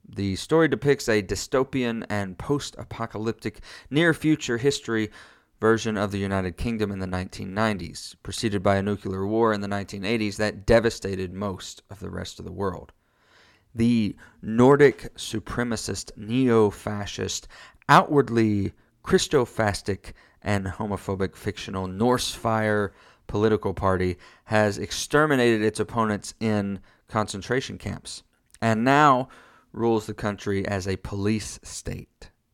The story depicts a dystopian and post apocalyptic near future history version of the United Kingdom in the 1990s, preceded by a nuclear war in the 1980s that devastated most of the rest of the world. The Nordic supremacist, neo fascist, outwardly Christophastic, and homophobic fictional Norse fire political party has exterminated its opponents in concentration camps and now rules the country as a police state